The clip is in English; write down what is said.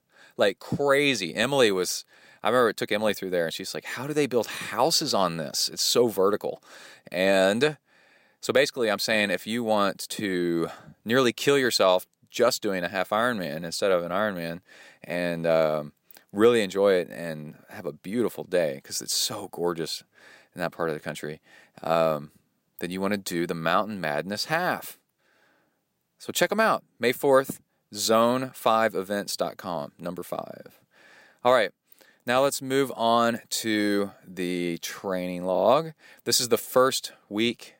like crazy. Emily was, I remember it took Emily through there and she's like, how do they build houses on this? It's so vertical. And so basically, I'm saying if you want to nearly kill yourself, just doing a half Iron Man instead of an Iron Man and um, really enjoy it and have a beautiful day because it's so gorgeous in that part of the country. Um, then you want to do the Mountain Madness half. So check them out. May 4th, zone5events.com, number five. All right, now let's move on to the training log. This is the first week,